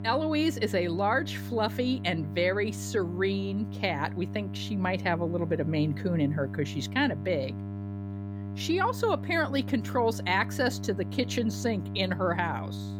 Eloise is a large, fluffy, and very serene cat. We think she might have a little bit of Maine Coon in her because she's kind of big. She also apparently controls access to the kitchen sink in her house.